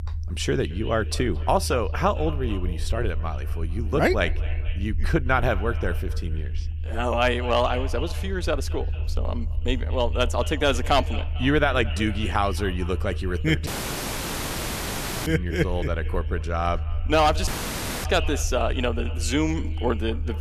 I'm sure that you are too. Also, how old were you when you started at Motley Fool? You look right? like you could not have worked there 15 years. Oh, well, I well, I was I was a few years out of school, so I'm maybe. Well, that's, I'll take that as a compliment. You were that like Doogie Howser. You look like you were 13 years old at a corporate job. No, I've just got this. Uh, you know, the, the Zoom or the, the